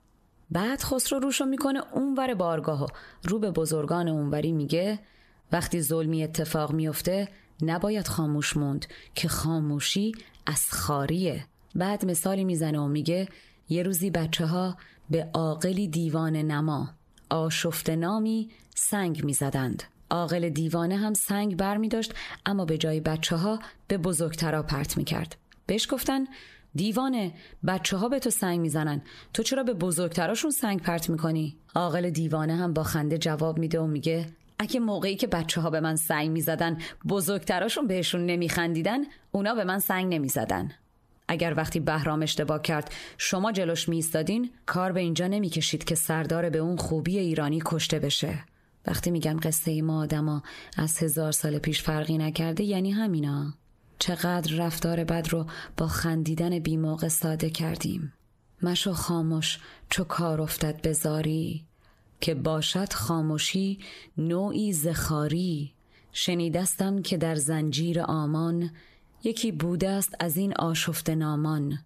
بعد خسرو روشو میکنه اونور بارگاهو رو به بزرگان اونوری میگه وقتی ظلمی اتفاق میفته نباید خاموش موند که خاموشی از خاریه بعد مثالی میزنه و میگه یه روزی بچه ها به عاقلی دیوان نما آشفت نامی سنگ می زدند آقل دیوانه هم سنگ بر می داشت، اما به جای بچه ها به بزرگترا پرت میکرد. بهش گفتن دیوانه بچه ها به تو سنگ می زنن. تو چرا به بزرگتراشون سنگ پرت میکنی؟ عاقل دیوانه هم با خنده جواب می ده و اگه موقعی که بچه ها به من سنگ می زدن بزرگتراشون بهشون نمی خندیدن اونا به من سنگ نمی زدن. اگر وقتی بهرام اشتباه کرد شما جلوش می کار به اینجا نمیکشید که سردار به اون خوبی ایرانی کشته بشه وقتی میگم قصه ای ما آدما از هزار سال پیش فرقی نکرده یعنی همینا چقدر رفتار بد رو با خندیدن بی ساده کردیم مشو خاموش چو کار افتد بزاری که باشد خاموشی نوعی زخاری شنیدستم که در زنجیر آمان یکی بوده است از این آشفت نامان